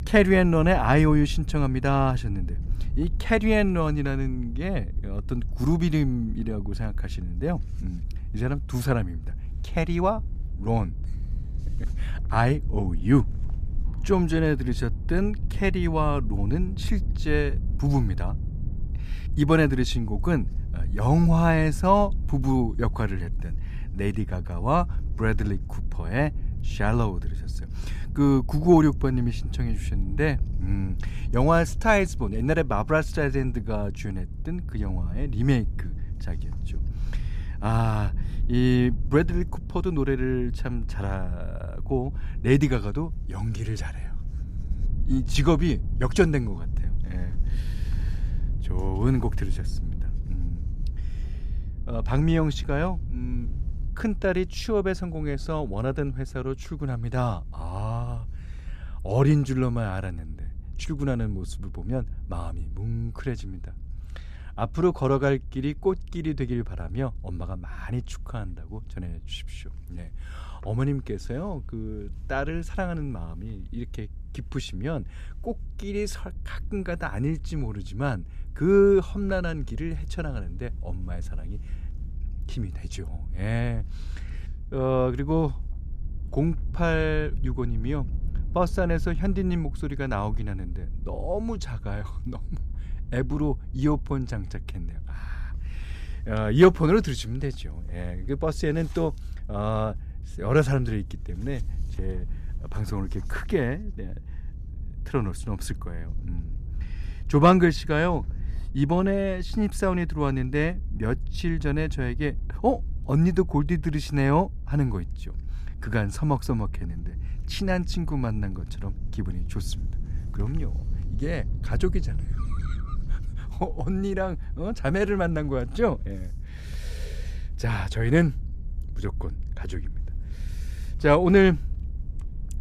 캐리앤론의 I O U 신청합니다 하셨는데 이 캐리앤론이라는 게 어떤 그룹 이름이라고 생각하시는데요, 음, 이사람두 사람입니다. 캐리와 론. I O U. 좀 전에 들으셨던 캐리와 로는 실제 부부입니다. 이번에 들으신 곡은 영화에서 부부 역할을 했던 네디 가가와 브래들리 쿠퍼의 샬 h a 들으셨어요. 그 9956번님이 신청해 주셨는데 음, 영화 스타일즈본 옛날에 마브라스트랜드가 주연했던그 영화의 리메이크작이었죠. 아, 이, 브래들리 쿠퍼도 노래를 참 잘하고, 레디가가도 연기를 잘해요. 이 직업이 역전된 것 같아요. 예. 네. 좋은 곡 들으셨습니다. 음. 어, 박미영 씨가요, 음, 큰딸이 취업에 성공해서 원하던 회사로 출근합니다. 아, 어린 줄로만 알았는데, 출근하는 모습을 보면 마음이 뭉클해집니다. 앞으로 걸어갈 길이 꽃길이 되길 바라며 엄마가 많이 축하한다고 전해 주십시오. 네. 어머님께서요, 그 딸을 사랑하는 마음이 이렇게 깊으시면 꽃길이 가끔 가다 아닐지 모르지만 그 험난한 길을 헤쳐나가는데 엄마의 사랑이 힘이 되죠. 예. 네. 어, 그리고 0865님이요. 버스 안에서 현디님 목소리가 나오긴 하는데 너무 작아요. 너무. 앱으로 이어폰 장착했네요. 아, 어, 이어폰으로 들으시면 되죠. 예, 그 버스에는 또 어, 여러 사람들이 있기 때문에 제 방송을 이렇게 크게 네, 틀어놓을 수는 없을 거예요. 음. 조방 글씨가요. 이번에 신입 사원이 들어왔는데 며칠 전에 저에게 어 언니도 골디 들으시네요 하는 거 있죠. 그간 서먹서먹했는데 친한 친구 만난 것처럼 기분이 좋습니다. 그럼요. 이게 가족이잖아요. 언니랑 자매를 만난 것 같죠? 네. 자, 저희는 무조건 가족입니다. 자, 오늘